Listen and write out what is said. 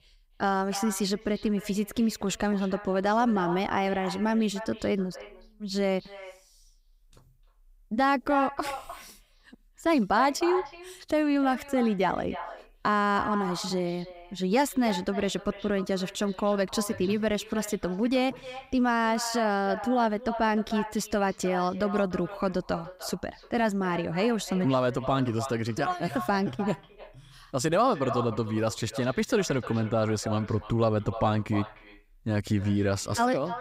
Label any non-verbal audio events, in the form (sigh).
uh, myslím si, že před tými fyzickými skúškami jsem to povedala máme a je vrát, že máme, že toto je jedno z že dá ako, (laughs) sa im páči, tak by ma chceli ďalej. A ona, že, že jasné, že dobré, že podporujem tě, že v čomkoľvek, čo si ty vybereš, prostě to bude. Ty máš uh, topánky, cestovateľ, dobrodruh, chod do toho. Super. Teraz Mário, hej, už som... Jsem... Túlavé topánky, to si tak říká. topánky, (laughs) Asi nemáme pro tohleto výraz čeště. Napište když se do komentářů, jestli máme pro tulavé topánky, nějaký výraz. A ale to?